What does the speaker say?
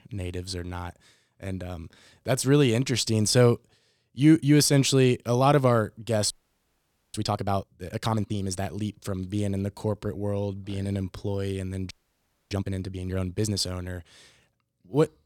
natives or not. And, um, that's really interesting. So you you essentially a lot of our guests we talk about a common theme is that leap from being in the corporate world being right. an employee and then jumping into being your own business owner. What